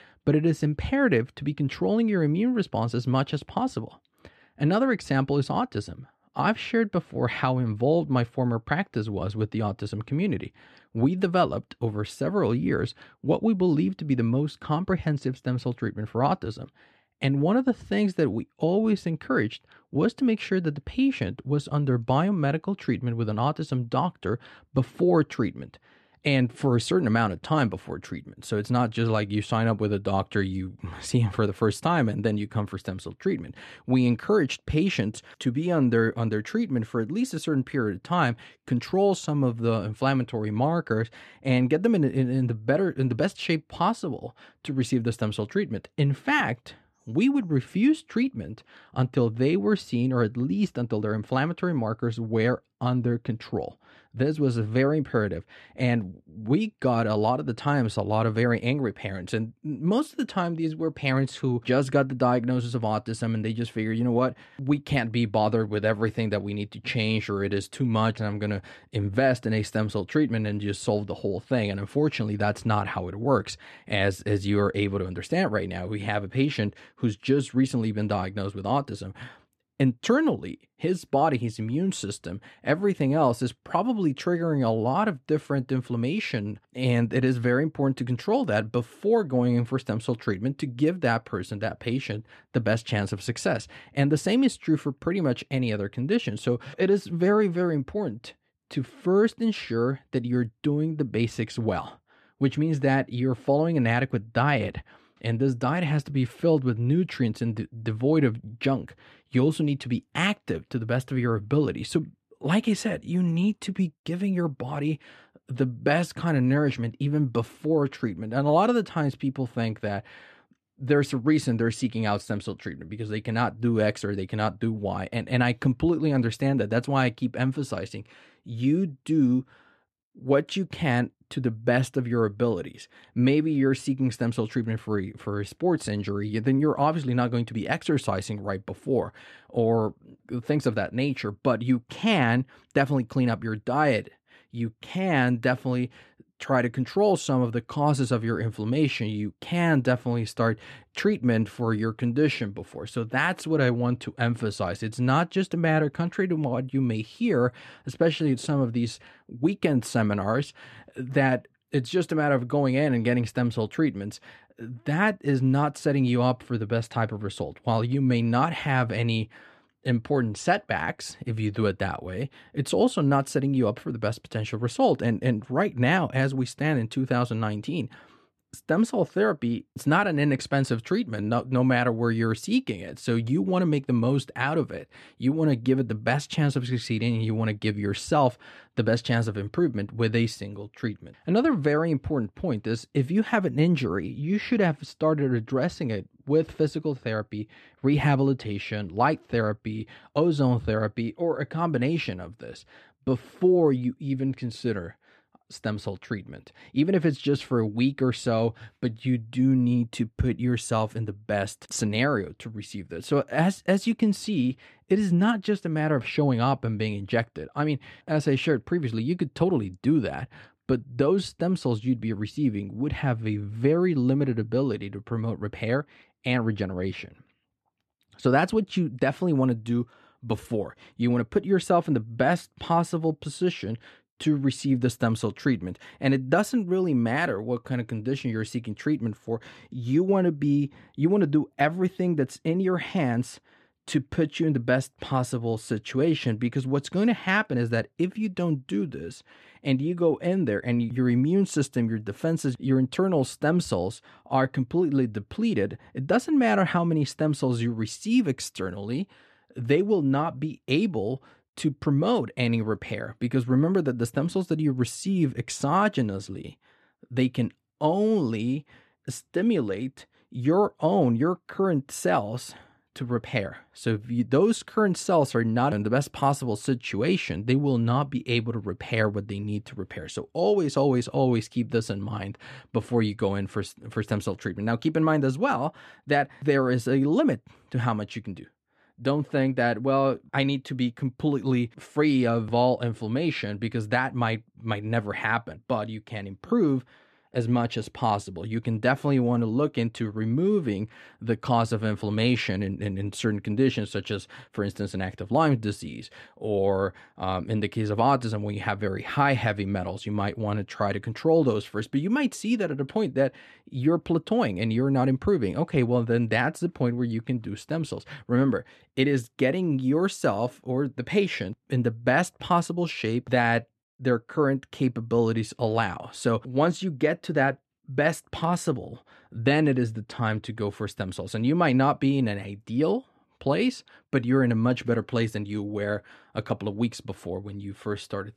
but it is imperative to be controlling your immune response as much as possible another example is autism I've shared before how involved my former practice was with the autism community. We developed over several years what we believed to be the most comprehensive stem cell treatment for autism. And one of the things that we always encouraged was to make sure that the patient was under biomedical treatment with an autism doctor before treatment. And for a certain amount of time before treatment. So it's not just like you sign up with a doctor, you see him for the first time, and then you come for stem cell treatment. We encouraged patients to be under on their, on their treatment for at least a certain period of time, control some of the inflammatory markers, and get them in, in, in the better, in the best shape possible to receive the stem cell treatment. In fact, we would refuse treatment until they were seen, or at least until their inflammatory markers were. Under control. This was a very imperative. And we got a lot of the times a lot of very angry parents. And most of the time, these were parents who just got the diagnosis of autism and they just figured, you know what, we can't be bothered with everything that we need to change or it is too much. And I'm going to invest in a stem cell treatment and just solve the whole thing. And unfortunately, that's not how it works, as, as you are able to understand right now. We have a patient who's just recently been diagnosed with autism. Internally, his body, his immune system, everything else is probably triggering a lot of different inflammation. And it is very important to control that before going in for stem cell treatment to give that person, that patient, the best chance of success. And the same is true for pretty much any other condition. So it is very, very important to first ensure that you're doing the basics well, which means that you're following an adequate diet. And this diet has to be filled with nutrients and de- devoid of junk. You also need to be active to the best of your ability. So, like I said, you need to be giving your body the best kind of nourishment even before treatment. And a lot of the times people think that there's a reason they're seeking out stem cell treatment because they cannot do X or they cannot do y. and And I completely understand that. That's why I keep emphasizing you do what you can. To the best of your abilities. Maybe you're seeking stem cell treatment for a, for a sports injury, then you're obviously not going to be exercising right before or things of that nature, but you can definitely clean up your diet. You can definitely try to control some of the causes of your inflammation. You can definitely start treatment for your condition before. So that's what I want to emphasize. It's not just a matter, contrary to what you may hear, especially at some of these weekend seminars, that it's just a matter of going in and getting stem cell treatments. That is not setting you up for the best type of result. While you may not have any important setbacks if you do it that way it's also not setting you up for the best potential result and and right now as we stand in 2019 stem cell therapy it's not an inexpensive treatment no, no matter where you're seeking it so you want to make the most out of it you want to give it the best chance of succeeding and you want to give yourself the best chance of improvement with a single treatment another very important point is if you have an injury you should have started addressing it with physical therapy, rehabilitation, light therapy, ozone therapy, or a combination of this before you even consider stem cell treatment. Even if it's just for a week or so, but you do need to put yourself in the best scenario to receive this. So, as, as you can see, it is not just a matter of showing up and being injected. I mean, as I shared previously, you could totally do that, but those stem cells you'd be receiving would have a very limited ability to promote repair and regeneration. So that's what you definitely want to do before. You want to put yourself in the best possible position to receive the stem cell treatment. And it doesn't really matter what kind of condition you're seeking treatment for. You want to be you want to do everything that's in your hands to put you in the best possible situation because what's going to happen is that if you don't do this and you go in there and your immune system, your defenses, your internal stem cells are completely depleted, it doesn't matter how many stem cells you receive externally, they will not be able to promote any repair because remember that the stem cells that you receive exogenously, they can only stimulate your own, your current cells to repair so if you, those current cells are not in the best possible situation they will not be able to repair what they need to repair so always always always keep this in mind before you go in for, for stem cell treatment now keep in mind as well that there is a limit to how much you can do don't think that well i need to be completely free of all inflammation because that might might never happen but you can improve as much as possible. You can definitely want to look into removing the cause of inflammation in, in, in certain conditions, such as, for instance, an active Lyme disease, or um, in the case of autism, when you have very high heavy metals, you might want to try to control those first. But you might see that at a point that you're plateauing and you're not improving. Okay, well, then that's the point where you can do stem cells. Remember, it is getting yourself or the patient in the best possible shape that. Their current capabilities allow. So, once you get to that best possible, then it is the time to go for stem cells. And you might not be in an ideal place, but you're in a much better place than you were a couple of weeks before when you first started